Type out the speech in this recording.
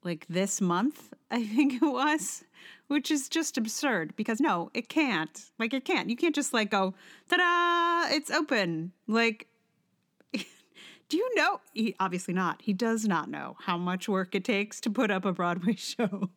like this month I think it was which is just absurd because no it can't like it can't you can't just like go ta-da it's open like do you know he, obviously not he does not know how much work it takes to put up a broadway show